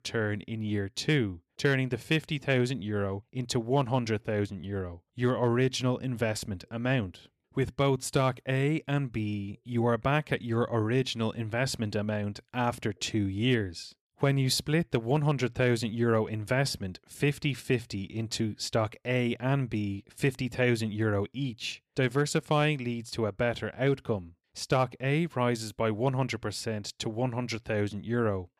in year 2. Turning the €50,000 into €100,000, your original investment amount. With both stock A and B, you are back at your original investment amount after two years. When you split the €100,000 investment 50 50 into stock A and B, €50,000 each, diversifying leads to a better outcome. Stock A rises by 100% to 100,000 euro